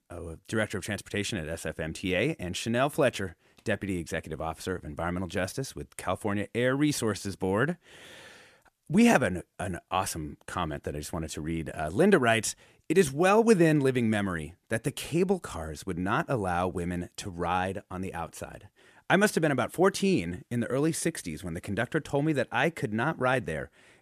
uh, director of transportation at SFMTA, and Chanel Fletcher, deputy executive officer of environmental justice with California Air Resources Board. We have an, an awesome comment that I just wanted to read. Uh, Linda writes It is well within living memory that the cable cars would not allow women to ride on the outside. I must have been about fourteen in the early '60s when the conductor told me that I could not ride there.